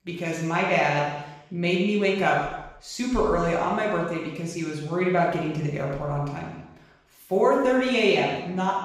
because my dad... Made me wake up super early on my birthday because he was worried about getting to the airport on time. Four thirty a.m. Not